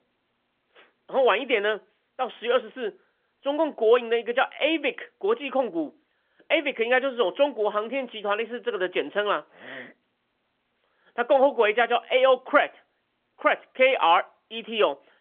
，然后晚一点呢，到十月二十四，中共国营的一个叫 Avic 国际控股，Avic 应该就是这种中国航天集团类似这个的简称啦。它共和国一家叫 a o c r e t c r e t K R E T 哦